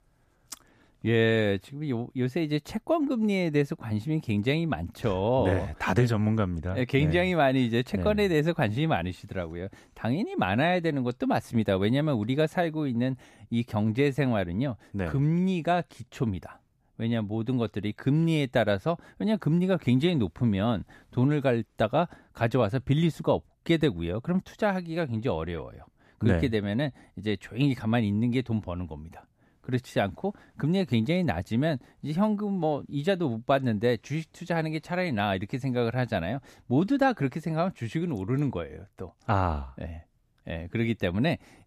예, 지금 요, 요새 이제 채권 금리에 대해서 관심이 굉장히 많죠. 네, 다들 네. 전문가입니다. 굉장히 네. 많이 이제 채권에 네. 대해서 관심이 많으시더라고요. 당연히 많아야 되는 것도 맞습니다. 왜냐하면 우리가 살고 있는 이 경제 생활은요, 네. 금리가 기초입니다. 왜냐, 하면 모든 것들이 금리에 따라서 왜냐, 하면 금리가 굉장히 높으면 돈을 갔다가 가져와서 빌릴 수가 없게 되고요. 그럼 투자하기가 굉장히 어려워요. 그렇게 네. 되면은 이제 조용히 가만히 있는 게돈 버는 겁니다. 그렇지 않고, 금리가 굉장히 낮으면, 이제 현금 뭐, 이자도 못 받는데, 주식 투자하는 게 차라리 나, 이렇게 생각을 하잖아요. 모두 다 그렇게 생각하면 주식은 오르는 거예요, 또. 아. 예. 네. 예, 네. 그렇기 때문에,